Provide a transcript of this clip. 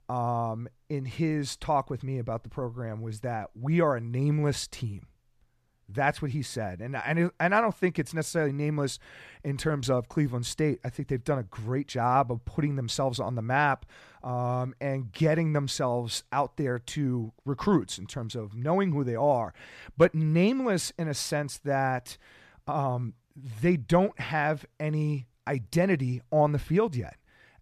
um, in his talk with me about the program was that we are a nameless team. That's what he said. And, and, and I don't think it's necessarily nameless in terms of Cleveland State. I think they've done a great job of putting themselves on the map um, and getting themselves out there to recruits in terms of knowing who they are, but nameless in a sense that um, they don't have any identity on the field yet